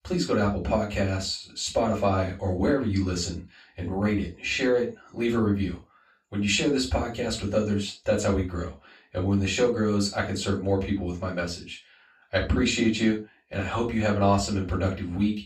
please go to Apple Podcasts, Spotify, or wherever you listen and rate it, share it, leave a review. When you share this podcast with others, that's how we grow. And when the show grows, I can serve more people with my message. I appreciate you. And I hope you have an awesome and productive week